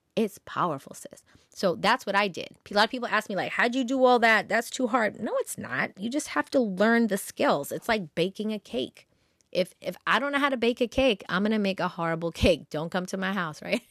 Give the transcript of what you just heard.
It's powerful, sis. So that's what I did. A lot of people ask me, like, how'd you do all that? That's too hard. No, it's not. You just have to learn the skills. It's like baking a cake. If, if I don't know how to bake a cake, I'm gonna make a horrible cake. Don't come to my house, right?